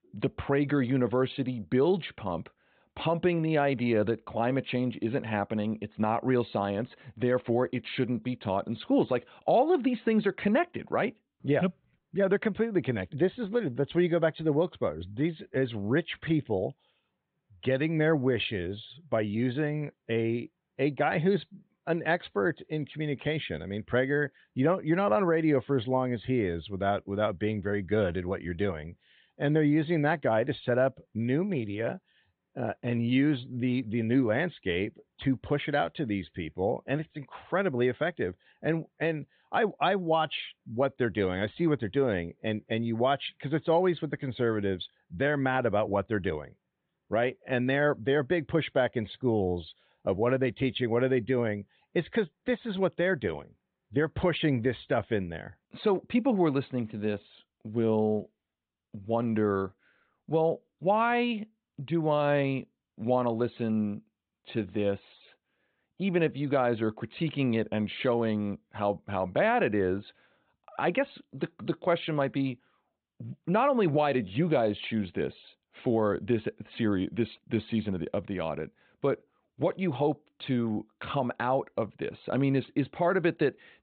the Prager University bilge pump pumping the idea that climate change isn't happening. It's not real science. Therefore it shouldn't be taught in schools. Like all of these things are connected, right? Yeah. Nope. Yeah, they're completely connected. This is literally that's where you go back to the Wilkes brothers. These as rich people Getting their wishes by using a a guy who's an expert in communication. I mean, Prager, you don't you're not on radio for as long as he is without without being very good at what you're doing, and they're using that guy to set up new media, uh, and use the the new landscape to push it out to these people, and it's incredibly effective. And and I I watch what they're doing, I see what they're doing, and and you watch because it's always with the conservatives they're mad about what they're doing. Right. And their, their big pushback in schools of what are they teaching? What are they doing? It's because this is what they're doing. They're pushing this stuff in there. So people who are listening to this will wonder well, why do I want to listen to this? Even if you guys are critiquing it and showing how, how bad it is, I guess the, the question might be not only why did you guys choose this? for this series this this season of the of the audit but what you hope to come out of this i mean is is part of it that